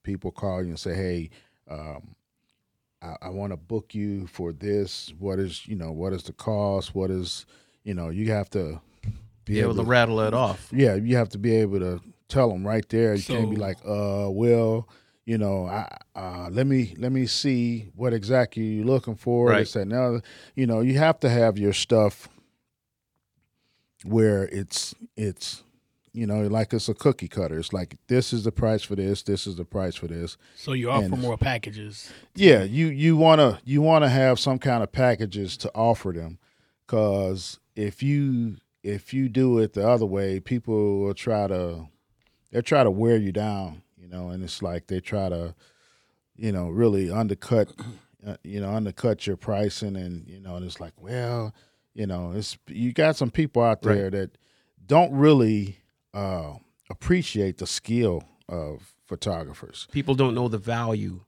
people call you and say, "Hey, um, I, I want to book you for this. What is you know what is the cost? What is you know you have to." be you're able, able to, to rattle it off. Yeah, you have to be able to tell them right there. You so, can't be like, uh, well, you know, I uh let me let me see what exactly you're looking for and said, "Now, you know, you have to have your stuff where it's it's you know, like it's a cookie cutter. It's like this is the price for this, this is the price for this." So you offer and, more packages. Yeah, you you want to you want to have some kind of packages to offer them cuz if you if you do it the other way, people will try to they try to wear you down, you know. And it's like they try to, you know, really undercut, you know, undercut your pricing, and you know, and it's like, well, you know, it's you got some people out there right. that don't really uh, appreciate the skill of photographers. People don't know the value.